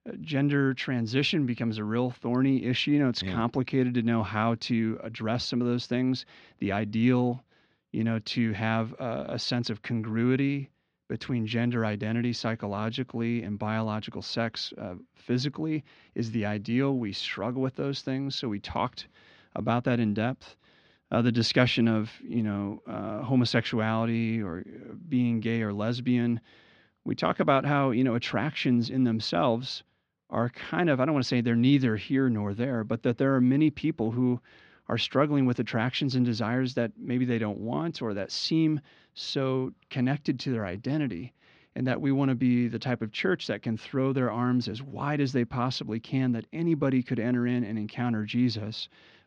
Gender transition becomes a real thorny issue. You know, it's yeah. complicated to know how to address some of those things. The ideal, you know, to have a, a sense of congruity between gender identity psychologically and biological sex uh, physically is the ideal. We struggle with those things, so we talked about that in depth the discussion of you know uh, homosexuality or being gay or lesbian we talk about how you know attractions in themselves are kind of i don't want to say they're neither here nor there but that there are many people who are struggling with attractions and desires that maybe they don't want or that seem so connected to their identity and that we want to be the type of church that can throw their arms as wide as they possibly can that anybody could enter in and encounter jesus